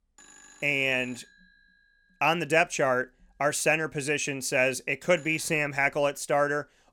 and on the depth chart our center position says it could be sam hackle at starter